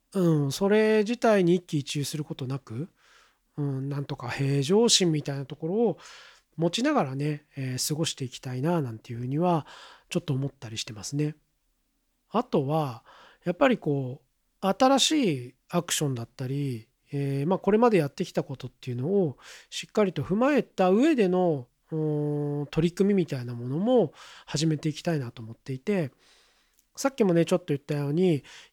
うんそれ自体に一喜一憂することなくうんなんとか平常心みたいなところを持ちながらねえ過ごしていきたいななんていうふうにはちょっと思ったりしてますねあとはやっぱりこう新しいアクションだったりえまあこれまでやってきたことっていうのをしっかりと踏まえた上でのうん取り組みみたいなものも始めていきたいなと思っていて。さっきもねちょっと言ったように